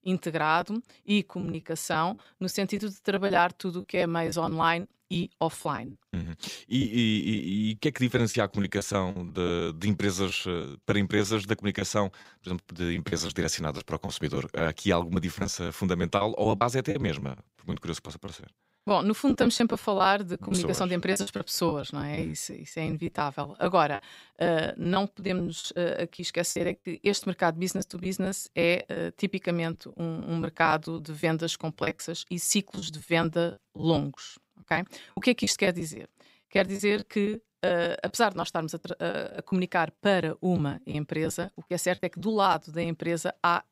integrado e comunicação, no sentido de trabalhar tudo o que é mais online. E offline. E e, e, o que é que diferencia a comunicação de de empresas para empresas da comunicação, por exemplo, de empresas direcionadas para o consumidor? Há aqui alguma diferença fundamental ou a base é até a mesma, por muito curioso que possa parecer? Bom, no fundo, estamos sempre a falar de De comunicação de empresas para pessoas, não é? Isso isso é inevitável. Agora, não podemos aqui esquecer, é que este mercado business to business é tipicamente um, um mercado de vendas complexas e ciclos de venda longos. Okay. O que é que isto quer dizer? Quer dizer que, uh, apesar de nós estarmos a, tra- uh, a comunicar para uma empresa, o que é certo é que do lado da empresa há